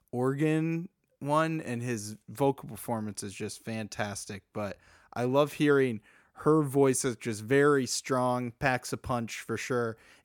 organ one. And his vocal performance is just fantastic. But I love hearing her voice is just very strong, packs a punch for sure.